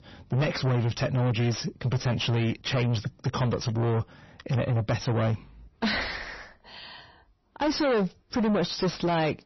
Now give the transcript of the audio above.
The next wave of technologies can potentially change the, the conduct of war in a, in a better way. I sort of pretty much dislike